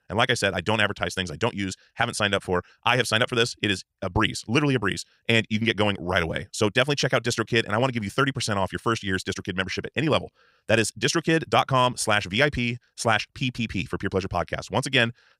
And like I said, I don't advertise things I don't use, haven't signed up for. I have signed up for this. It is a breeze, literally a breeze, and you can get going right away. So definitely check out DistroKid, and I want to give you 30% off your first year's DistroKid membership at any level. That is distrokid.com slash VIP slash PPP for Peer Pleasure Podcast. Once again,